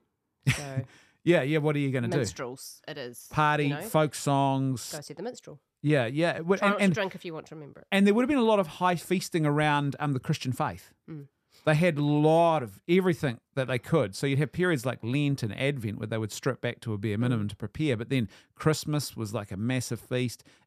yeah yeah what are you going to do minstrels it is party you know? folk songs go see the minstrel yeah yeah Try and, to and drink if you want to remember it. and there would have been a lot of high feasting around um the Christian faith. Mm they had a lot of everything that they could so you'd have periods like lent and advent where they would strip back to a bare minimum to prepare but then christmas was like a massive feast